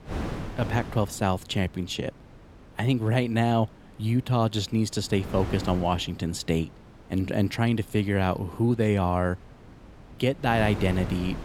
a Pac 12 a South championship. I think right now, Utah just needs to stay focused on Washington State and and trying to figure out who they are. Get that identity.